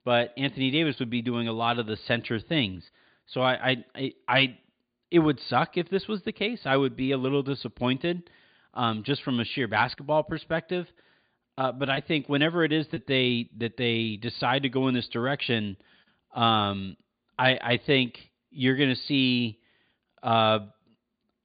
but anthony davis would be doing a lot of the center things so i, I, I, I it would suck if this was the case i would be a little disappointed um, just from a sheer basketball perspective uh, but I think whenever it is that they that they decide to go in this direction, um, I, I think you're going to see. Uh,